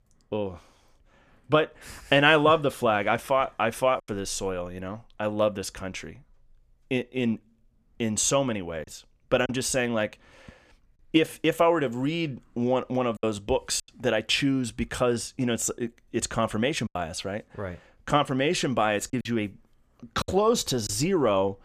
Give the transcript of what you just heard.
oh but and i love the flag i fought i fought for this soil you know i love this country in in, in so many ways but I'm just saying, like, if if I were to read one one of those books that I choose, because you know it's it, it's confirmation bias, right? Right. Confirmation bias gives you a close to zero uh,